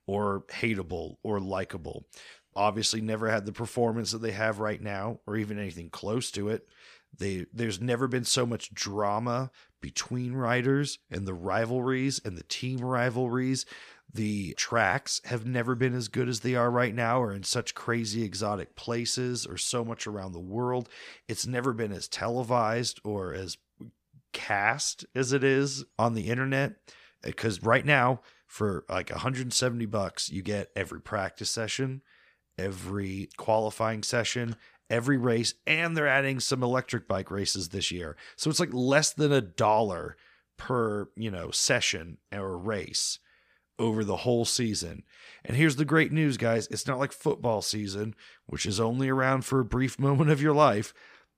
or hateable, or likable. Obviously, never had the performance that they have right now, or even anything close to it. They there's never been so much drama between riders and the rivalries and the team rivalries the tracks have never been as good as they are right now or in such crazy exotic places or so much around the world. It's never been as televised or as cast as it is on the internet because right now for like 170 bucks you get every practice session, every qualifying session, every race and they're adding some electric bike races this year. So it's like less than a dollar per, you know, session or race. Over the whole season. And here's the great news, guys. It's not like football season, which is only around for a brief moment of your life.